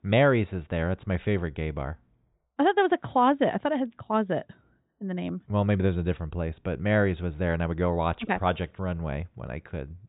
Mary's is there. That's my favorite gay bar. I thought there was a closet. I thought it had closet in the name. Well, maybe there's a different place, but Mary's was there, and I would go watch okay. Project Runway when I could